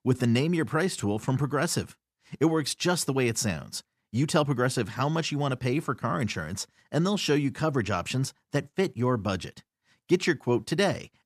with the Name Your Price tool from Progressive. It works just the way it sounds. You tell Progressive how much you want to pay for car insurance, and they'll show you coverage options that fit your budget get your quote today